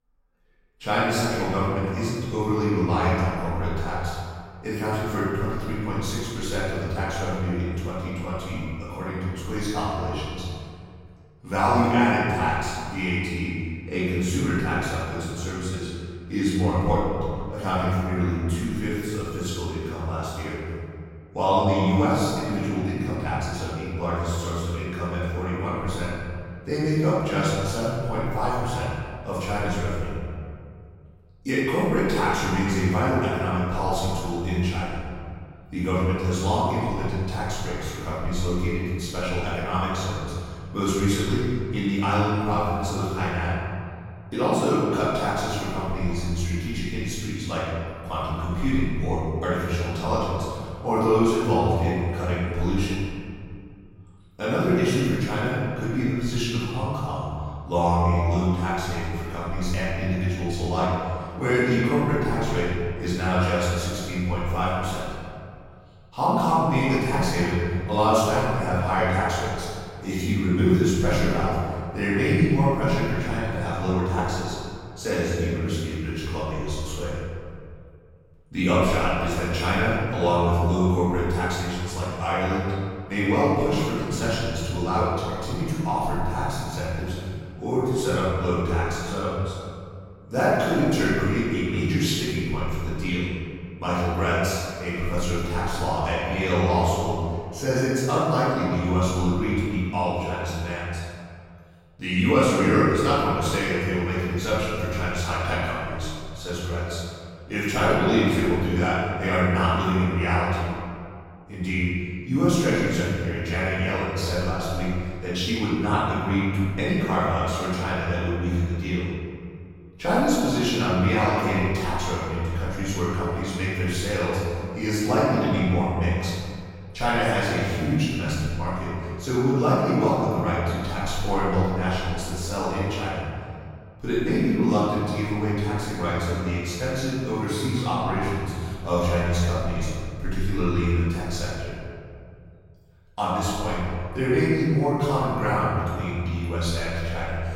China's central government isn't overly reliant on corporate tax. It accounted for 23.6% of the tax revenue in 2020, according to Tsui's calculations. Value-added tax, VAT, a consumer tax on goods and services, is more important, accounting for nearly two-fifths of fiscal income last year. While in the U.S., individual income taxes are the largest source of income at 41%, they make up just 7.5% of China's revenue. Yet corporate tax remains a vital economic policy tool in China. The government has long implemented tax breaks for companies located in special economic zones, most recently in the island province of Hainan. It also cut taxes for companies in strategic industries like quantum computing or artificial intelligence, or those involved in cutting pollution. Another issue for China could be the position of Hong Kong, long a low tax haven for companies and individuals alike, where the corporate tax rate is now just 16.5%. Hong Kong being a tax haven allows China to have higher tax rates. If you remove this pressure valve, there may be more pressure for China to have lower taxes, says University of British Columbia's Tsui. The upshot is that China, along with low corporate tax nations like Ireland, May well push for concessions to allow it to continue to offer tax incentives or to set up low tax zones. That could in turn create a major sticking point for the deal. Michael Gretz, a professor of tax law at Yale Law School, says it's unlikely the U.S. will agree to meet all of China's demands. The U.S. or Europe is not going to say that they will make an exemption for China's high tech companies, says Gretz. If China believes they will do that, they are not living in reality indeed us treasury secretary janet yellen said last week that she would not agree to any carve-outs for china that would weaken the deal china's position on reallocating tax revenue to countries where companies make their sales is likely to be more mixed china has a huge domestic market so would likely welcome the right to tax foreign multinationals that sell in china but it may be reluctant to give away taxing rights over the extensive overseas operations of Chinese companies, particularly in the tech sector. On this point, there may be more common ground between the U.S. and China,